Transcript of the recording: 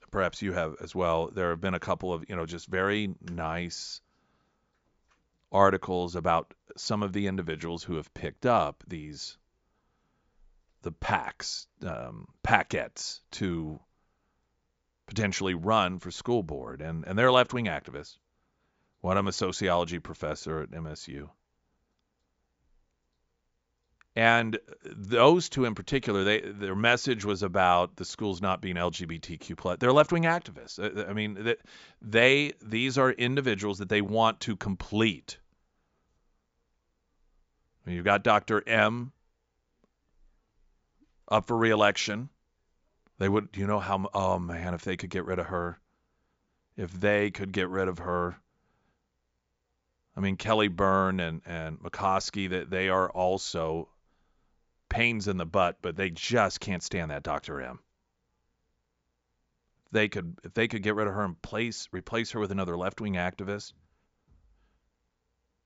perhaps you have as well, there have been a couple of, you know just very nice, articles about some of the individuals who have picked up these the packs um, packets to potentially run for school board. and, and they're left-wing activists. One well, I'm a sociology professor at MSU. And those two in particular, they, their message was about the schools not being LGBTQ, plus. they're left-wing activists. I, I mean, they, they these are individuals that they want to complete. You've got Doctor M up for re-election. They would, you know how? Oh man, if they could get rid of her, if they could get rid of her. I mean, Kelly Byrne and, and McCoskey, that they are also pains in the butt, but they just can't stand that Doctor M. If they could, if they could get rid of her and place replace her with another left wing activist.